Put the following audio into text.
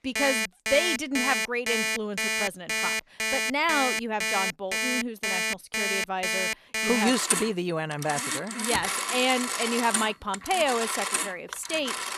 Because they didn't have great influence with President Trump, but now you have John Bolton, who's the National Security Advisor, you who have, used to be the UN ambassador. Yes, and and you have Mike Pompeo as Secretary of State,